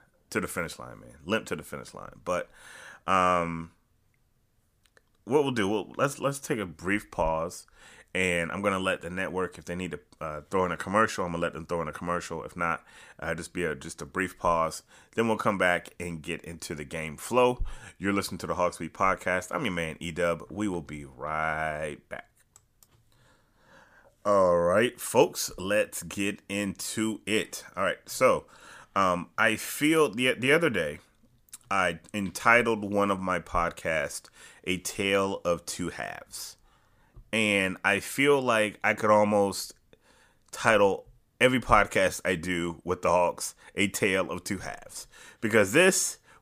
to the finish line man Limped to the finish line but um what we'll do well, let's let's take a brief pause and I'm gonna let the network if they need to uh, throw in a commercial. I'm gonna let them throw in a commercial. If not, uh, just be a just a brief pause. Then we'll come back and get into the game flow. You're listening to the Beat podcast. I'm your man Edub. We will be right back. All right, folks, let's get into it. All right, so um, I feel the the other day I entitled one of my podcast a tale of two halves. And I feel like I could almost title every podcast I do with the Hawks a tale of two halves because this